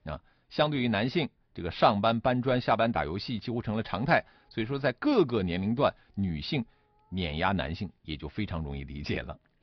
啊。相对于男性，这个上班搬砖、下班打游戏几乎成了常态，所以说在各个年龄段，女性碾压男性也就非常容易理解了。